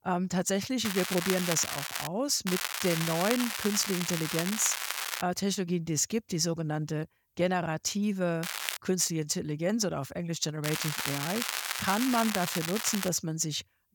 Ähm, tatsächlich, wir probieren das auch aus mit den neuen künstlichen Intelligenz-Technologien, äh, die es gibt, die sogenannte generative künstliche Intelligenz oder auf Englisch Generative AI, kann man dafür nutzen, dass man sich